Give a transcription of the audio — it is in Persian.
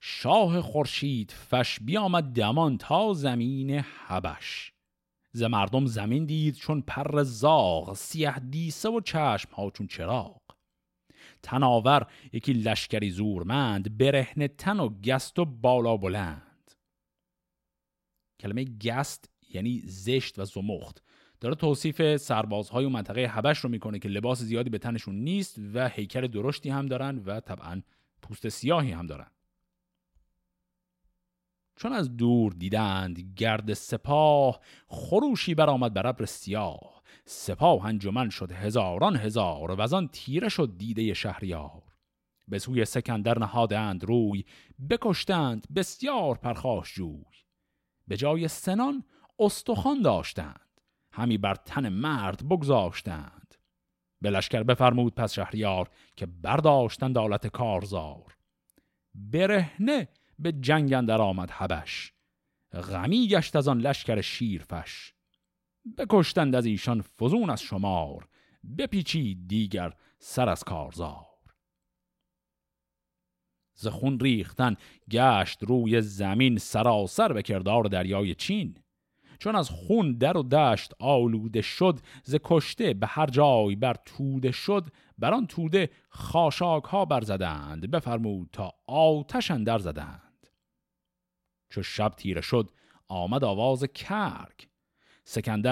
شاه خورشید فش بیامد دمان تا زمین حبش ز مردم زمین دید چون پر زاغ سیه دیسه و چشم ها چون چراغ تناور یکی لشکری زورمند برهن تن و گست و بالا بلند کلمه گست یعنی زشت و زمخت داره توصیف سربازهای و منطقه حبش رو میکنه که لباس زیادی به تنشون نیست و هیکل درشتی هم دارن و طبعا پوست سیاهی هم دارن چون از دور دیدند گرد سپاه خروشی برآمد بر ابر سیاه سپاه انجمن شد هزاران هزار و از آن تیره شد دیده شهریار به سوی سکندر نهادند روی بکشتند بسیار پرخاش جوی به جای سنان استخوان داشتند همی بر تن مرد بگذاشتند به لشکر بفرمود پس شهریار که برداشتن دالت کارزار برهنه به جنگ اندر آمد حبش غمی گشت از آن لشکر شیرفش بکشتند از ایشان فزون از شمار بپیچی دیگر سر از کارزار زخون ریختن گشت روی زمین سراسر به کردار دریای چین چون از خون در و دشت آلوده شد ز کشته به هر جای بر توده شد بر آن توده خاشاک ها برزدند بفرمود تا آتش اندر زدند چو شب تیره شد آمد آواز کرک